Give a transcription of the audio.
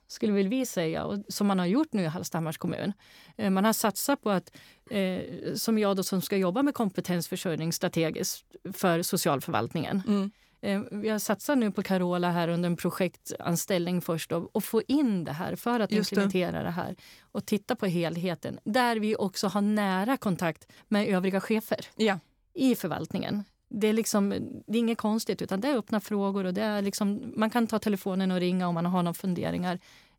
skulle vi säga, och som man har gjort nu i Hallstahammars kommun. Eh, man har satsat på att, eh, som jag då som ska jobba med kompetensförsörjning strategiskt för socialförvaltningen. Mm. Jag satsar nu på Carola här under en projektanställning först då, och få in det här för att Just implementera det. det här. Och titta på helheten där vi också har nära kontakt med övriga chefer ja. i förvaltningen. Det är, liksom, det är inget konstigt utan det är öppna frågor och det är liksom, man kan ta telefonen och ringa om man har några funderingar.